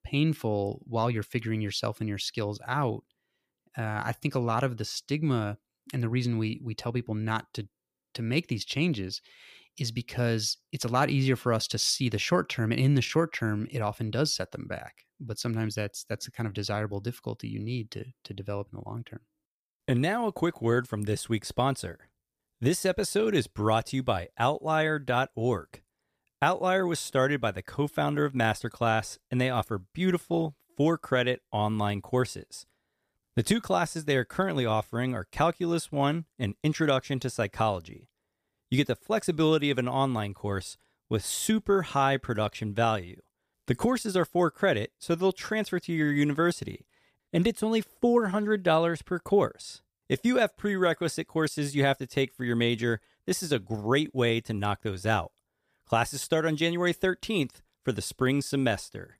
painful while you're figuring yourself and your skills out. Uh, I think a lot of the stigma and the reason we, we tell people not to, to make these changes is because it's a lot easier for us to see the short term. And in the short term, it often does set them back. But sometimes that's the that's kind of desirable difficulty you need to, to develop in the long term. And now, a quick word from this week's sponsor this episode is brought to you by Outlier.org. Outlier was started by the co founder of Masterclass, and they offer beautiful four credit online courses. The two classes they are currently offering are Calculus 1 and Introduction to Psychology. You get the flexibility of an online course with super high production value. The courses are for credit, so they'll transfer to your university, and it's only $400 per course. If you have prerequisite courses you have to take for your major, this is a great way to knock those out. Classes start on January 13th for the spring semester.